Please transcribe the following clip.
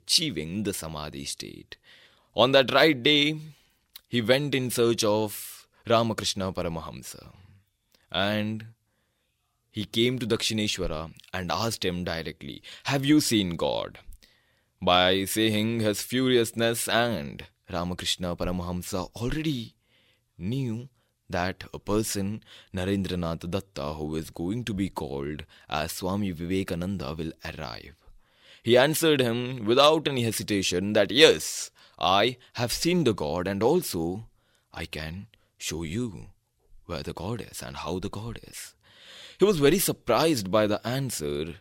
the Samadhi state. On that right day, he went in search of Ramakrishna Paramahamsa and he came to Dakshineshwara and asked him directly, Have you seen God? By saying his furiousness and Ramakrishna Paramahamsa already knew that a person, Narendranath Datta, who is going to be called as Swami Vivekananda, will arrive. He answered him without any hesitation that yes. I have seen the God and also I can show you where the God is and how the God is. He was very surprised by the answer